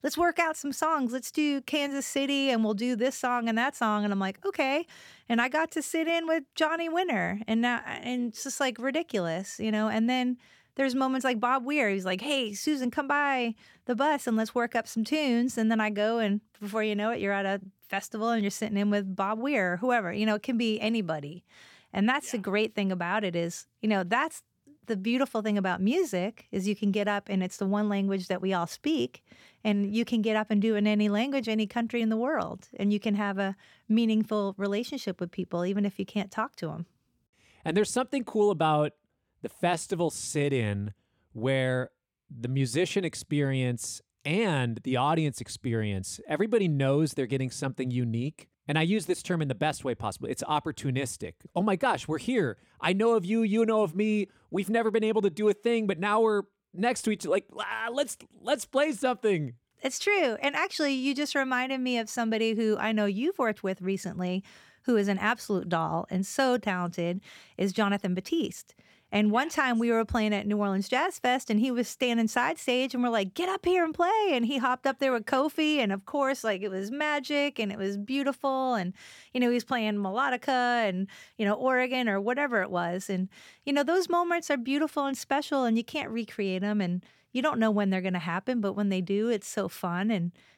let's work out some songs. Let's do Kansas City and we'll do this song and that song. And I'm like, Okay. And I got to sit in with Johnny Winner and now and it's just like ridiculous, you know. And then there's moments like Bob Weir. He's like, hey, Susan, come by the bus and let's work up some tunes. And then I go and before you know it, you're at a festival and you're sitting in with Bob Weir or whoever. You know, it can be anybody. And that's the yeah. great thing about it is, you know, that's the beautiful thing about music is you can get up and it's the one language that we all speak. And you can get up and do it in any language, any country in the world. And you can have a meaningful relationship with people, even if you can't talk to them. And there's something cool about the festival sit-in where the musician experience and the audience experience, everybody knows they're getting something unique. And I use this term in the best way possible. It's opportunistic. Oh my gosh, we're here. I know of you, you know of me. We've never been able to do a thing, but now we're next to each other. like ah, let's let's play something. It's true. And actually you just reminded me of somebody who I know you've worked with recently who is an absolute doll and so talented is Jonathan Batiste. And one time we were playing at New Orleans Jazz Fest and he was standing side stage and we're like, get up here and play. And he hopped up there with Kofi. And of course, like it was magic and it was beautiful. And, you know, he was playing melodica and, you know, Oregon or whatever it was. And, you know, those moments are beautiful and special and you can't recreate them. And you don't know when they're going to happen, but when they do, it's so fun and